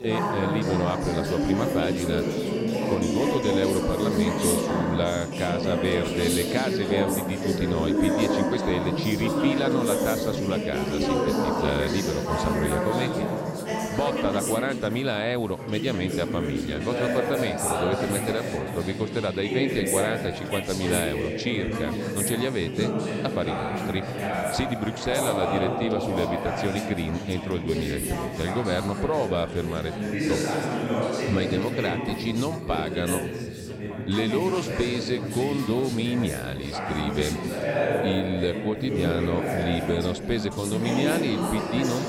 e eh, Libero apre la sua prima pagina. Con il voto dell'Europarlamento sulla Casa Verde. Le case verdi di tutti noi, PD e 5 Stelle, ci rifilano la tassa sulla casa. Sintetizza libero con Sandro Iacometti. Botta da 40.000 euro mediamente a famiglia. Il vostro appartamento, lo dovete mettere a posto, vi costerà dai 20 ai 40 ai 50.000 euro circa. Non ce li avete? Affari vostri. Sì di Bruxelles alla direttiva sulle abitazioni green entro il 2030. Il governo prova a fermare tutto. Ma i democratici non pagano le loro spese condominiali, scrive il quotidiano Libero. Spese condominiali, il PD non